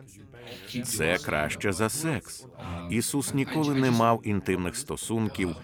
Це краще за секс. Ісус ніколи не мав інтимних стосунків,